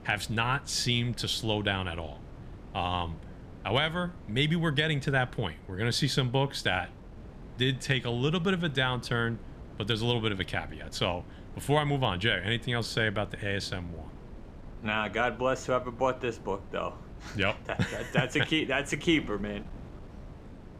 have not seemed to slow down at all. Um, however, maybe we're getting to that point. We're going to see some books that. Did take a little bit of a downturn, but there's a little bit of a caveat. So before I move on, Jay, anything else to say about the ASM one? Nah, God bless whoever bought this book, though. Yep. that, that, that's a key, that's a keeper, man.